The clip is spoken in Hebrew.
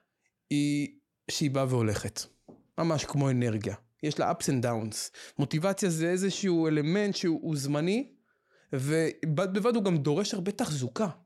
היא שהיא באה והולכת. ממש כמו אנרגיה. יש לה ups and downs. מוטיבציה זה איזשהו אלמנט שהוא זמני, ובד בבד הוא גם דורש הרבה תחזוקה.